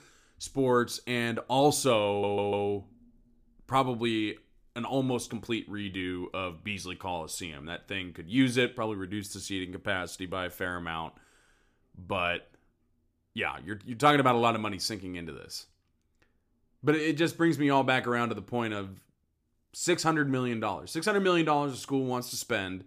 sports. And also, probably an almost complete redo of Beasley Coliseum. That thing could use it, probably reduce the seating capacity by a fair amount. But yeah you're, you're talking about a lot of money sinking into this but it just brings me all back around to the point of $600 million $600 million a school wants to spend